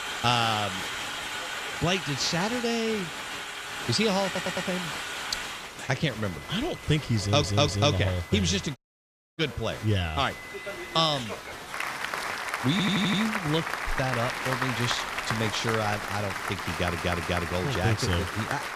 Um Blake, did Saturday is he a Hall of Famer? I can't remember. I don't think he's in. Okay. the Okay, he was just a good player. Yeah. All right. Um, will you look that up for me just to make sure I I don't think he got a gold I jacket, so. but he, I,